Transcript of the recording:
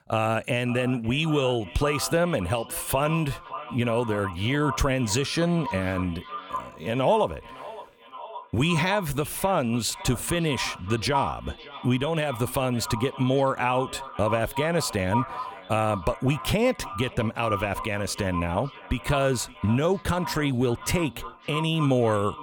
uh, and then we will place them and help fund, you know, their year transition and uh, and all of it. We have the funds to finish the job. We don't have the funds to get more out of Afghanistan. Uh, but we can't get them out of Afghanistan now because no country will take any more